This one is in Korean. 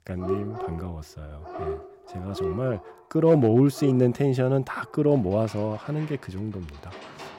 반가웠어요. 예, 제가 정말 끌어 모을 수 있는 텐션은 다 끌어 모아서 하는 게그 정도입니다.